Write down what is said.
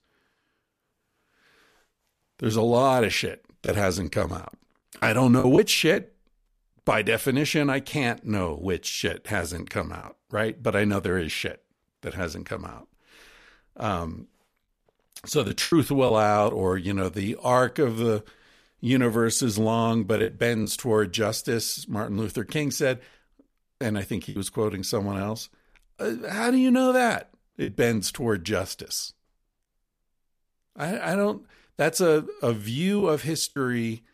there's a lot of shit that hasn't come out i don't know which shit by definition i can't know which shit hasn't come out right but i know there is shit that hasn't come out um so the truth will out, or, you know, the arc of the universe is long, but it bends toward justice, martin luther king said. and i think he was quoting someone else. how do you know that? it bends toward justice. i, I don't. that's a, a view of history